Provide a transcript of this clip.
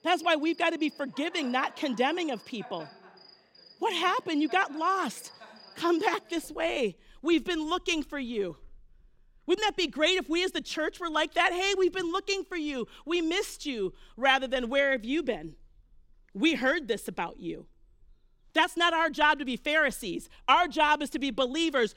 That's why we've got to be forgiving, not condemning of people. What happened? You got lost. Come back this way. We've been looking for you. Wouldn't that be great if we as the church were like that? Hey, we've been looking for you. We missed you rather than where have you been? We heard this about you. That's not our job to be Pharisees. Our job is to be believers